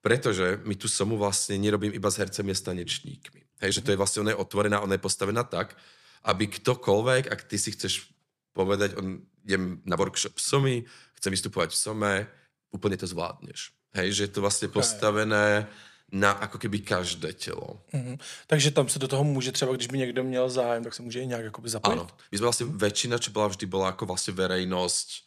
pretože my tu somu vlastne nerobím iba s hercem stanečníkmi. Hej, že mm -hmm. to je vlastne, ona je otvorená, ona je postavená tak, aby ktokoľvek, ak ty si chceš povedať, on idem na workshop somy, chcem vystupovať v some, úplne to zvládneš. Hej, že je to vlastne postavené na ako keby každé telo. Uh -huh. Takže tam sa do toho může třeba, když by někdo měl zájem, tak se může nejak nějak by Ano. Áno. My sme vlastne uh -huh. väčšina, čo bola vždy, bola ako vlastne verejnosť.